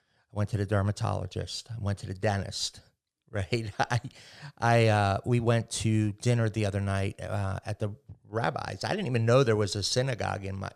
I went to the dermatologist. I went to the dentist. Right? I, I, uh, we went to dinner the other night uh, at the rabbi's. I didn't even know there was a synagogue in my